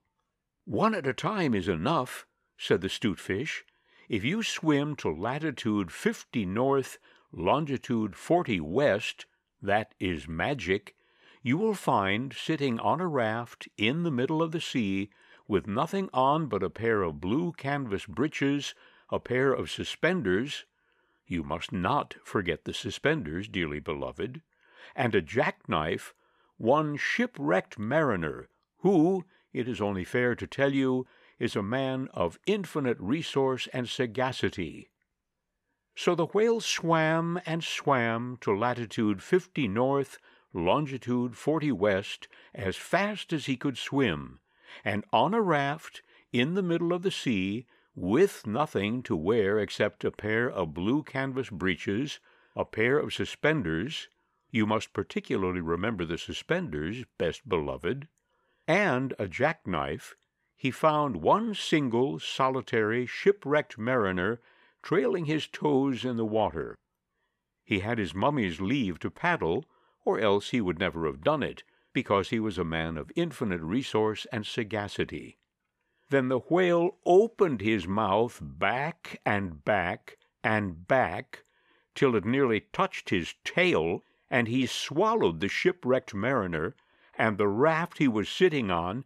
One at a time is enough, said the stoot fish. If you swim to latitude fifty north, longitude forty west, that is magic, you will find, sitting on a raft in the middle of the sea, with nothing on but a pair of blue canvas breeches, a pair of suspenders you must not forget the suspenders, dearly beloved and a jackknife, one shipwrecked mariner, who, it is only fair to tell you, is a man of infinite resource and sagacity. So the whale swam and swam to latitude fifty north, longitude forty west, as fast as he could swim. And on a raft in the middle of the sea, with nothing to wear except a pair of blue canvas breeches, a pair of suspenders, you must particularly remember the suspenders, best beloved, and a jackknife, he found one single solitary shipwrecked mariner trailing his toes in the water. He had his mummy's leave to paddle, or else he would never have done it. Because he was a man of infinite resource and sagacity. Then the whale opened his mouth back and back and back till it nearly touched his tail, and he swallowed the shipwrecked mariner, and the raft he was sitting on,